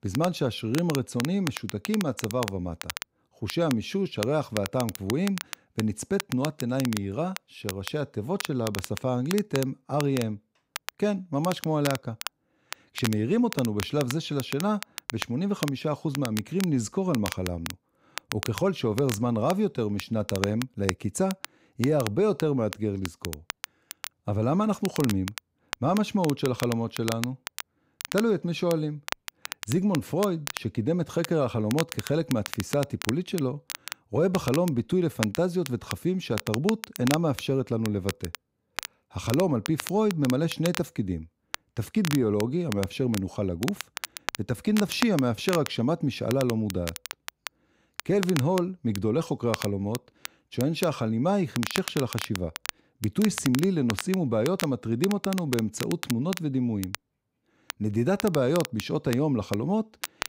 בזמן שהשרירים הרצוניים משותקים מהצוואר ומטה. חושי המישוש, הריח והטעם קבועים, ונצפית תנועת עיניים מהירה, שראשי התיבות שלה בשפה האנגלית הם R.E.M. כן, ממש כמו הלהקה. כשמאירים אותנו בשלב זה של השינה, ב-85% מהמקרים נזכור על מה חלמנו, וככל שעובר זמן רב יותר משנת הרם, לעקיצה, יהיה הרבה יותר מאתגר לזכור. אבל למה אנחנו חולמים? מה המשמעות של החלומות שלנו? תלוי את מי שואלים. זיגמונד פרויד, שקידם את חקר החלומות כחלק מהתפיסה הטיפולית שלו, רואה בחלום ביטוי לפנטזיות ודחפים שהתרבות אינה מאפשרת לנו לבטא. החלום, על פי פרויד, ממלא שני תפקידים, תפקיד ביולוגי המאפשר מנוחה לגוף, ‫בתפקיד נפשי המאפשר ‫הגשמת משאלה לא מודעת. קלווין הול, מגדולי חוקרי החלומות, ‫שוען שהחלימה היא ‫כהמשך של החשיבה, ביטוי סמלי לנושאים ובעיות המטרידים אותנו באמצעות תמונות ודימויים. נדידת הבעיות בשעות היום לחלומות